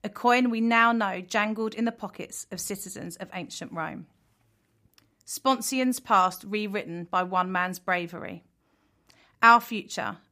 A coin we now know jangled in the pockets of citizens of ancient Rome. Spontians past rewritten by one man's bravery. Our future,